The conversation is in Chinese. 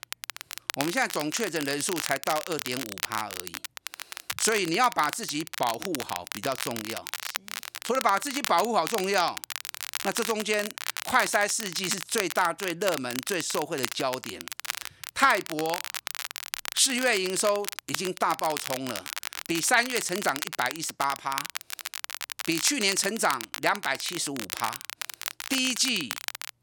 ，我们现在总确诊人数才到二点五趴而已，所以你要把自己保护好比较重要。除了把自己保护好重要。那这中间，快筛试剂是最大、最热门、最受惠的焦点。泰博四月营收已经大爆冲了，比三月成长一百一十八趴，比去年成长两百七十五趴。第一季